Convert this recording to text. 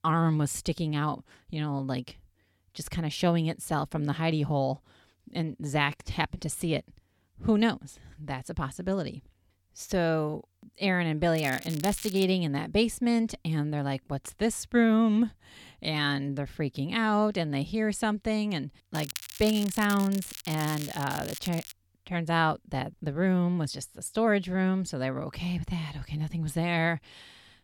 arm was sticking out, you know, like just kind of showing itself from the hidey hole. And Zach happened to see it. Who knows? That's a possibility. So, Aaron and Billy are investigating in that basement and they're like, What's this room? And they're freaking out and they hear something and like banging sounds. And it uh, ch- turns out that the room was just the storage room. So, they were okay with that. Okay, nothing was there.